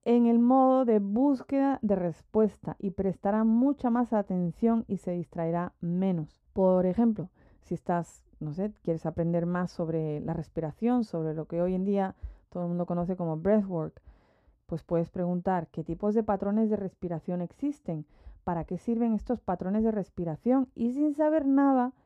en el modo de búsqueda de respuesta y prestará mucha más atención y se distraerá menos. Por ejemplo, si estás, no sé, quieres aprender más sobre la respiración, sobre lo que hoy en día todo el mundo conoce como breathwork, pues puedes preguntar qué tipos de patrones de respiración existen, para qué sirven estos patrones de respiración, y sin saber nada,